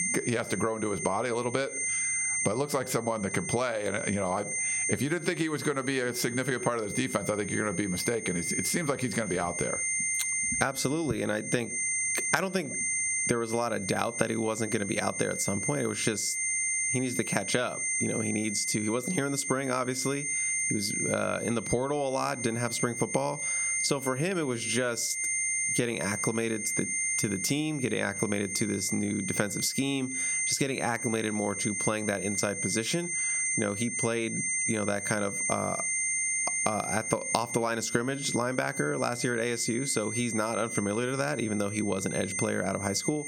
he has to grow into his body a little bit, but it looks like someone that can play. And, you know, I, if you didn't think he was going to be a significant part of this defense, I think you're going to be mistaken. It's, it seems like he's going to be out there. Absolutely. And I think, i don't think there was a lot of doubt that he wasn't going to be out there at some point it was just he needs to catch up you know he needs to he wasn't here in the spring obviously he was uh, in the portal a lot didn't have spring football so for him it was just getting acclimated to the to the team getting acclimated to this new defensive scheme just getting acclimated more to playing that inside position you know he played you know that kind of uh, uh, at the off the line of scrimmage, linebacker last year at ASU, so he's not unfamiliar to that. Even though he was an edge player out of high school,